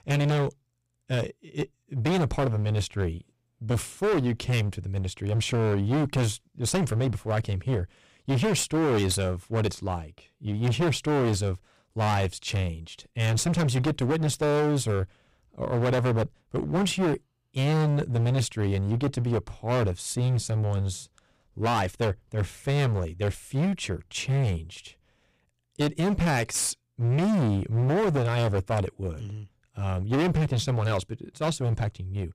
And you know, uh, it, being a part of a ministry before you came to the ministry I'm sure you because the same for me before I came here you hear stories of what it's like you, you hear stories of lives changed and sometimes you get to witness those or or whatever but, but once you're in the ministry and you get to be a part of seeing someone's life their their family their future changed it impacts me more than I ever thought it would mm-hmm. um, you're impacting someone else but it's also impacting you